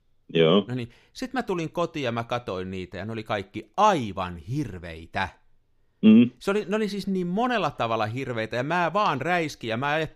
Joo. No niin. Sitten mä tulin kotiin ja mä katoin niitä ja ne oli kaikki aivan hirveitä. Mm-hmm. Se oli, ne oli siis niin monella tavalla hirveitä ja mä vaan räiski ja mä